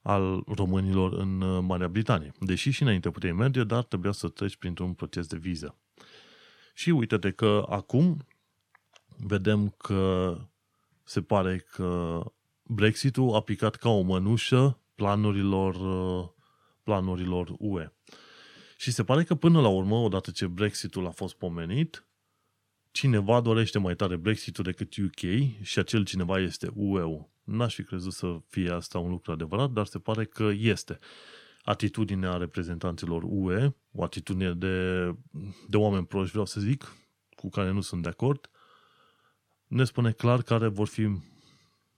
al românilor în Marea Britanie. Deși și înainte puteai merge, dar trebuia să treci printr-un proces de viză. Și uite că acum vedem că se pare că Brexitul a picat ca o mănușă planurilor planurilor UE. Și se pare că până la urmă, odată ce Brexitul a fost pomenit, cineva dorește mai tare Brexitul decât UK și acel cineva este UE. N-aș fi crezut să fie asta un lucru adevărat, dar se pare că este. Atitudinea reprezentanților UE, o atitudine de, de, oameni proști, vreau să zic, cu care nu sunt de acord, ne spune clar care vor fi